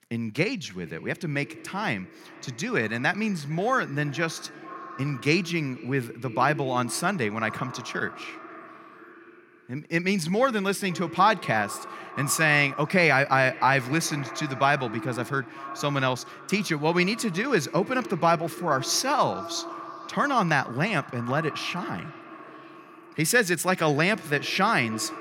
engage with it, we have to make time to do it. And that means more than just engaging with the Bible on Sunday when I come to church. It means more than listening to a podcast and saying, okay, I, I, I've listened to the Bible because I've heard someone else teach it. What we need to do is open up the Bible for ourselves, turn on that lamp, and let it shine. He says it's like a lamp that shines